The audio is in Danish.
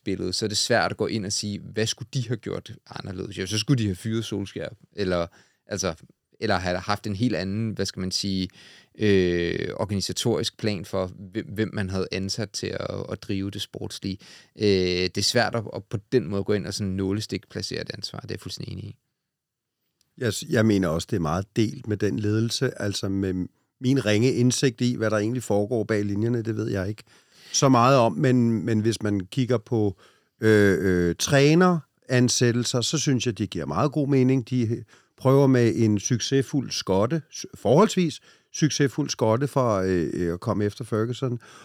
så er det svært at gå ind og sige, hvad skulle de have gjort anderledes? Ja, så skulle de have fyret solskær, eller, altså, eller have haft en helt anden, hvad skal man sige... Øh, organisatorisk plan for, hvem man havde ansat til at, at drive det sportslige. Øh, det er svært at, at på den måde gå ind og sådan nålestik placere et ansvar. Det er jeg fuldstændig enig i. Jeg, jeg mener også, det er meget delt med den ledelse. Altså med min ringe indsigt i, hvad der egentlig foregår bag linjerne, det ved jeg ikke så meget om. Men, men hvis man kigger på øh, øh, træneransættelser, så synes jeg, det giver meget god mening. De prøver med en succesfuld skotte forholdsvis. Succesfuldt skotte for øh, øh, at komme efter Ferguson.